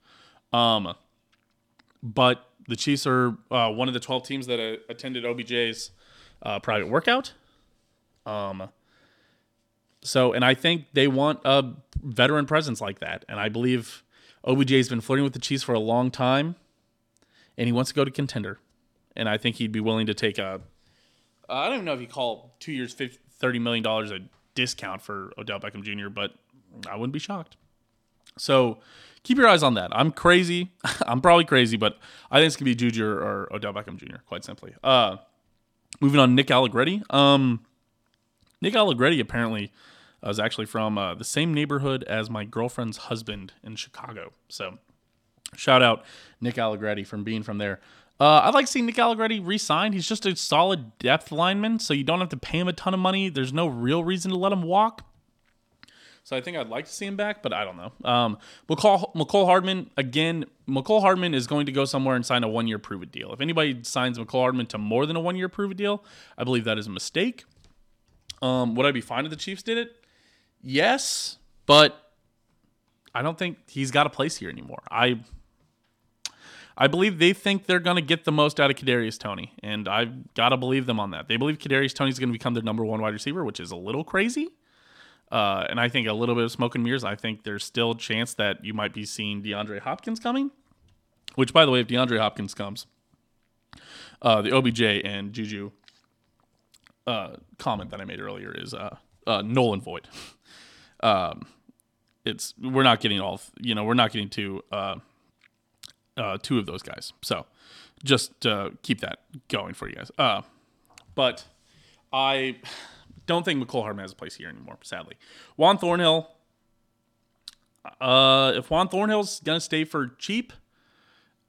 um, but the chiefs are uh, one of the 12 teams that uh, attended obj's uh, private workout um, so and i think they want a veteran presence like that and i believe obj's been flirting with the chiefs for a long time and he wants to go to contender. And I think he'd be willing to take a. I don't even know if you call two years, $30 million a discount for Odell Beckham Jr., but I wouldn't be shocked. So keep your eyes on that. I'm crazy. I'm probably crazy, but I think it's going to be Juju or Odell Beckham Jr., quite simply. Uh, moving on, Nick Allegretti. Um, Nick Allegretti apparently is actually from uh, the same neighborhood as my girlfriend's husband in Chicago. So. Shout out Nick Allegretti from being from there. Uh, I'd like to see Nick Allegretti re-signed. He's just a solid depth lineman, so you don't have to pay him a ton of money. There's no real reason to let him walk. So I think I'd like to see him back, but I don't know. Um, McColl Hardman, again, McColl Hardman is going to go somewhere and sign a one-year prove-it deal. If anybody signs McCall Hardman to more than a one-year prove-it deal, I believe that is a mistake. Um, would I be fine if the Chiefs did it? Yes, but I don't think he's got a place here anymore. I... I believe they think they're going to get the most out of Kadarius Tony, and I've got to believe them on that. They believe Kadarius Tony is going to become their number one wide receiver, which is a little crazy. Uh, and I think a little bit of smoke and mirrors. I think there's still a chance that you might be seeing DeAndre Hopkins coming. Which, by the way, if DeAndre Hopkins comes, uh, the OBJ and Juju uh, comment that I made earlier is uh, uh, Nolan void. um, it's we're not getting all you know we're not getting to. Uh, uh, two of those guys so just uh, keep that going for you guys uh, but i don't think mccole has a place here anymore sadly juan thornhill uh, if juan thornhill's gonna stay for cheap